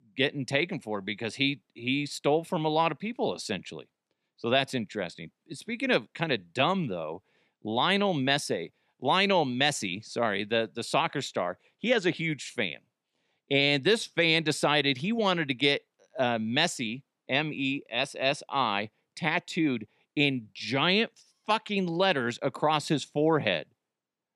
getting taken for because he he stole from a lot of people, essentially. So that's interesting. Speaking of kind of dumb though, Lionel Messi. Lionel Messi, sorry, the, the soccer star, he has a huge fan. And this fan decided he wanted to get uh Messi, M E S S I, tattooed in giant. Fucking letters across his forehead.